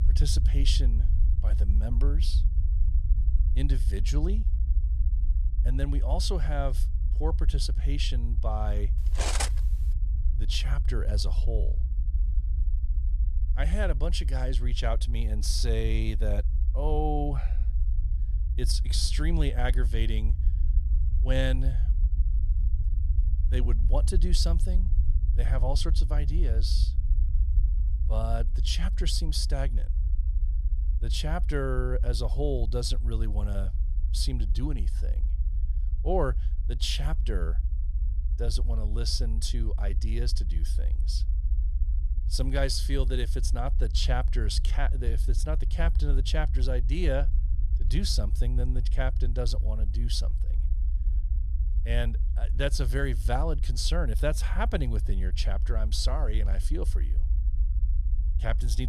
participation by the members individually. And then we also have participation by the chapter as a whole i had a bunch of guys reach out to me and say that oh it's extremely aggravating when they would want to do something they have all sorts of ideas but the chapter seems stagnant the chapter as a whole doesn't really want to seem to do anything or the chapter doesn't want to listen to ideas to do things. Some guys feel that if it's not the chapter's ca- if it's not the captain of the chapter's idea to do something then the captain doesn't want to do something. And that's a very valid concern. If that's happening within your chapter, I'm sorry and I feel for you. Captains